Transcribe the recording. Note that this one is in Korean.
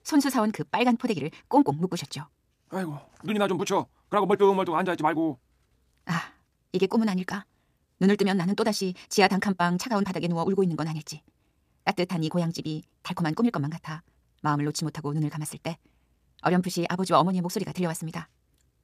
손수 사온 그 빨간 포대기를 꽁꽁 묶으셨죠 아이고 눈이나 좀 붙여 그러고 멀뚱멀뚱 앉아 있지 말고. 아, 이게 꿈은 아닐까? 눈을 뜨면 나는 또다시 지하 단칸방 차가운 바닥에 누워 울고 있는 건 아닐지. 따뜻한 이 고향집이 달콤한 꿈일 것만 같아 마음을 놓지 못하고 눈을 감았을 때 어렴풋이 아버지와 어머니의 목소리가 들려왔습니다.